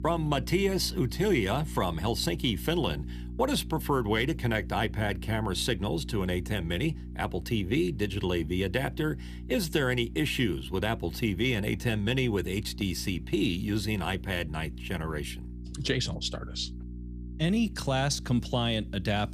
from Matthias Utilia from Helsinki, Finland. What is the preferred way to connect iPad camera signals to an A10 Mini, Apple TV, digital AV adapter? Is there any issues with Apple TV and A10 Mini with HDCP using iPad 9th generation? Jason will start us. Any class compliant